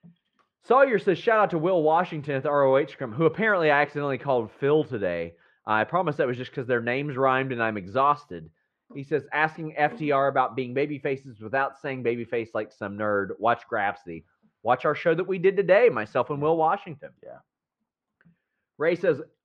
Sawyer says shout out to Will Washington at the ROH program, who apparently I accidentally called Phil today. I promise that was just because their names rhymed and I'm exhausted. He says asking FTR about being babyfaces without saying babyface like some nerd. Watch the Watch our show that we did today. Myself and Will Washington. Yeah. Ray says